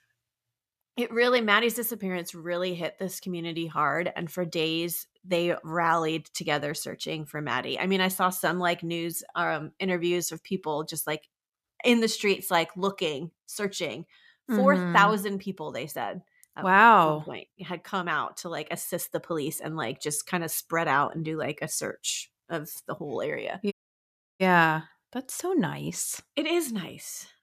It really, Maddie's disappearance really hit this community hard. And for days, they rallied together, searching for Maddie. I mean, I saw some like news um, interviews of people just like in the streets, like looking, searching. Mm-hmm. Four thousand people, they said. At wow, one point, had come out to like assist the police and like just kind of spread out and do like a search of the whole area. Yeah, that's so nice. It is nice.